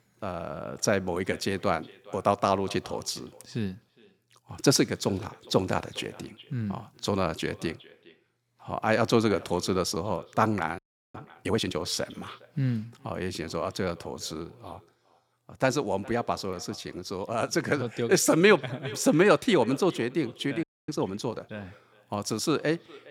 呃，在某一个阶段，我到大陆去投资，是、哦，这是一个重大重大的决定，啊，重大的决定，好、哦哦啊，要做这个投资的时候，当然也会寻求神嘛，嗯、哦，也想说、啊、这个投资啊。哦但是我们不要把所有的事情说啊、呃，这个都神没有神没有替我们做决定，决定是我们做的。对，哦，只是哎